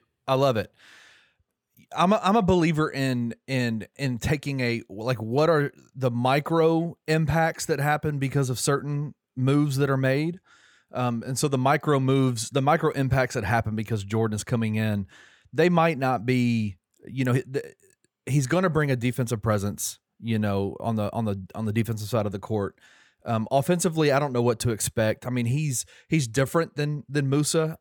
I love it. I'm a, I'm a believer in in in taking a like what are the micro impacts that happen because of certain moves that are made um, and so the micro moves the micro impacts that happen because Jordan is coming in they might not be you know he, he's gonna bring a defensive presence you know on the on the on the defensive side of the court um, offensively I don't know what to expect I mean he's he's different than than Musa